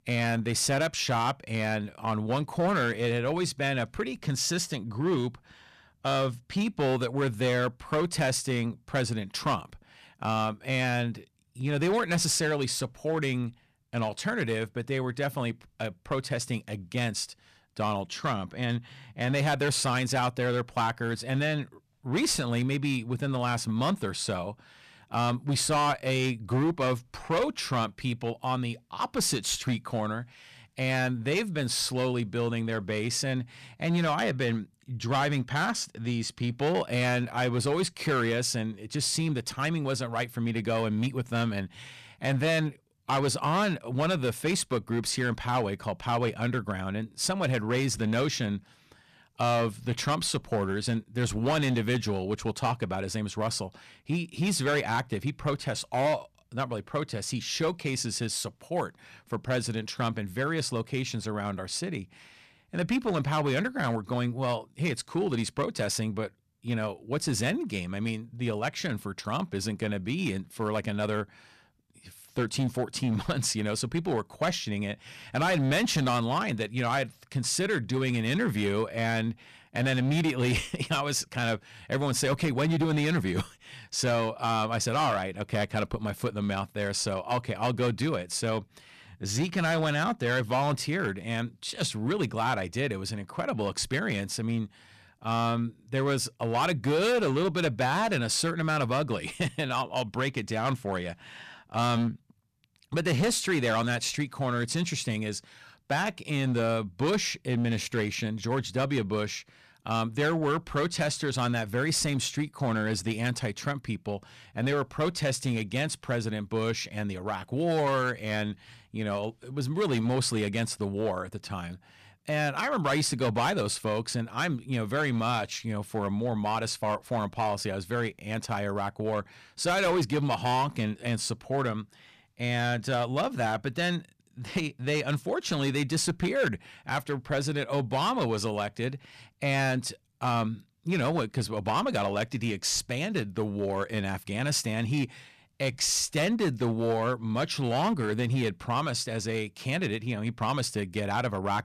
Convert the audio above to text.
and they set up shop, and on one corner it had always been a pretty consistent group of people that were there protesting President Trump, um, and you know they weren't necessarily supporting an alternative but they were definitely uh, protesting against donald trump and and they had their signs out there their placards and then recently maybe within the last month or so um, we saw a group of pro trump people on the opposite street corner and they've been slowly building their base and and you know i have been Driving past these people, and I was always curious, and it just seemed the timing wasn't right for me to go and meet with them. And, and then I was on one of the Facebook groups here in Poway called Poway Underground, and someone had raised the notion of the Trump supporters. And there's one individual, which we'll talk about. His name is Russell. He, he's very active. He protests all, not really protests, he showcases his support for President Trump in various locations around our city and the people in Poway underground were going well hey it's cool that he's protesting but you know what's his end game i mean the election for trump isn't going to be in, for like another 13 14 months you know so people were questioning it and i had mentioned online that you know i had considered doing an interview and and then immediately you know, i was kind of everyone would say okay when are you doing the interview so um, i said all right okay i kind of put my foot in the mouth there so okay i'll go do it so Zeke and I went out there. I volunteered and just really glad I did. It was an incredible experience. I mean, um, there was a lot of good, a little bit of bad, and a certain amount of ugly. and I'll, I'll break it down for you. Um, but the history there on that street corner, it's interesting, is back in the Bush administration, George W. Bush. Um, there were protesters on that very same street corner as the anti Trump people, and they were protesting against President Bush and the Iraq War. And, you know, it was really mostly against the war at the time. And I remember I used to go by those folks, and I'm, you know, very much, you know, for a more modest foreign policy. I was very anti Iraq War. So I'd always give them a honk and, and support them and uh, love that. But then. They, they, unfortunately, they disappeared after President Obama was elected. And um, you know, because Obama got elected, he expanded the war in Afghanistan. He extended the war much longer than he had promised as a candidate. You know, he promised to get out of